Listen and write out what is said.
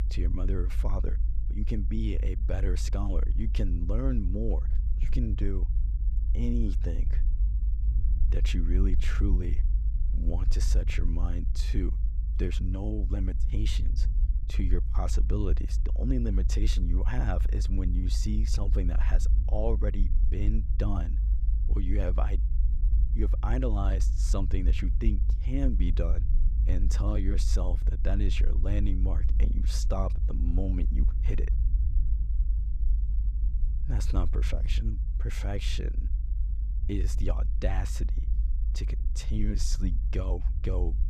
to your mother or father you can be a better scholar you can learn more you can do anything that you really truly want to set your mind to there's no limitations to your possibilities. The only limitation you have is when you see something that has already been done or you have, you have idolized something that you think can be done and tell yourself that that is your landing mark and you stop at the moment you hit it. That's not perfection. Perfection is the audacity to continuously go, go,